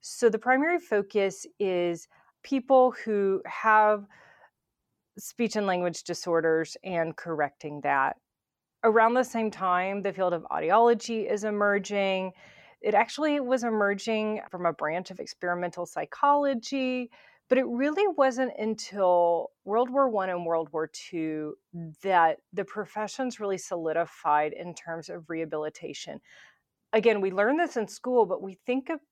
so the primary focus is people who have speech and language disorders and correcting that Around the same time, the field of audiology is emerging. It actually was emerging from a branch of experimental psychology, but it really wasn't until World War I and World War II that the professions really solidified in terms of rehabilitation. Again, we learn this in school, but we think